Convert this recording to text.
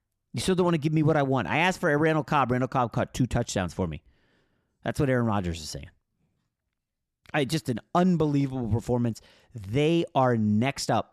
You still don't want to give me what I want? I asked for a Randall Cobb. Randall Cobb caught two touchdowns for me." That's what Aaron Rodgers is saying. Right, just an unbelievable performance. They are next up